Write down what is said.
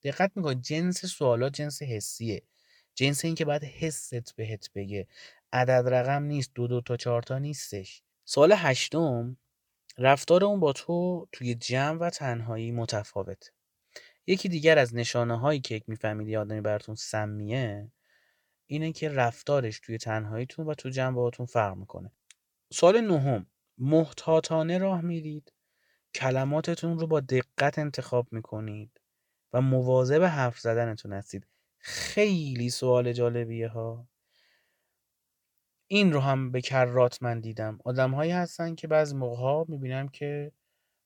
دقت میکنی جنس سوالات جنس حسیه جنس این که بعد حست بهت بگه عدد رقم نیست دو دو تا چهار تا نیستش سوال هشتم رفتار اون با تو توی جمع و تنهایی متفاوت یکی دیگر از نشانه هایی که میفهمی میفهمیدی آدمی براتون سمیه اینه که رفتارش توی تنهاییتون و تو جمع باهاتون فرق میکنه سوال نهم محتاطانه راه میرید کلماتتون رو با دقت انتخاب میکنید و مواظب به حرف زدنتون هستید خیلی سوال جالبیه ها این رو هم به کررات من دیدم آدم هایی هستن که بعض موقع ها میبینم